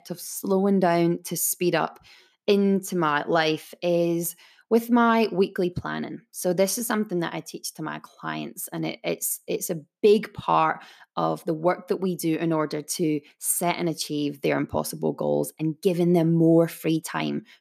of slowing down to speed up into my life is with my weekly planning so this is something that i teach to my clients and it, it's it's a big part of the work that we do in order to set and achieve their impossible goals and giving them more free time